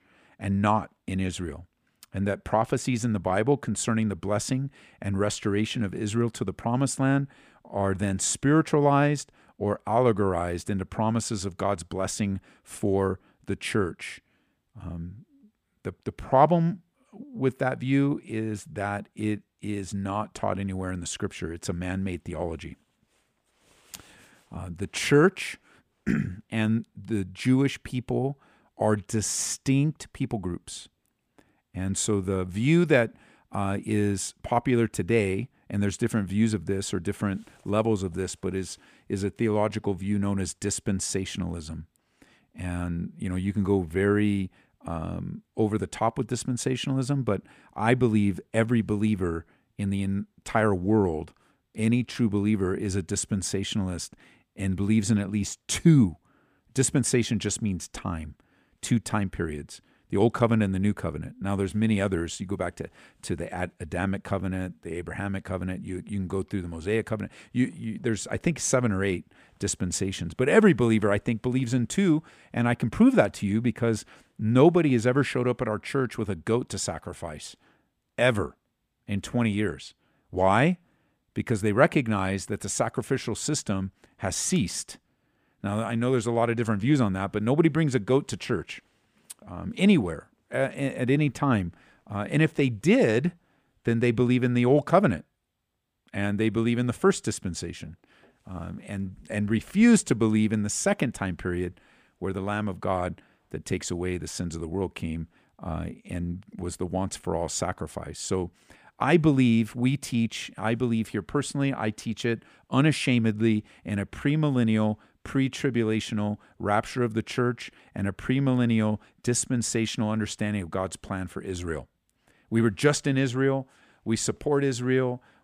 and not in Israel. And that prophecies in the Bible concerning the blessing and restoration of Israel to the promised land are then spiritualized or allegorized into promises of God's blessing for the church. Um, the, the problem with that view is that it is not taught anywhere in the scripture, it's a man made theology. Uh, the church and the Jewish people are distinct people groups and so the view that uh, is popular today and there's different views of this or different levels of this but is, is a theological view known as dispensationalism and you know you can go very um, over the top with dispensationalism but i believe every believer in the entire world any true believer is a dispensationalist and believes in at least two. dispensation just means time two time periods the Old Covenant and the New Covenant. Now, there's many others. You go back to, to the Adamic Covenant, the Abrahamic Covenant. You, you can go through the Mosaic Covenant. You, you, there's, I think, seven or eight dispensations. But every believer, I think, believes in two, and I can prove that to you because nobody has ever showed up at our church with a goat to sacrifice, ever, in 20 years. Why? Because they recognize that the sacrificial system has ceased. Now, I know there's a lot of different views on that, but nobody brings a goat to church. Um, anywhere at, at any time, uh, and if they did, then they believe in the old covenant, and they believe in the first dispensation, um, and and refuse to believe in the second time period, where the Lamb of God that takes away the sins of the world came uh, and was the once for all sacrifice. So, I believe we teach. I believe here personally. I teach it unashamedly in a premillennial. Pre-tribulational rapture of the church and a premillennial dispensational understanding of God's plan for Israel. We were just in Israel. We support Israel.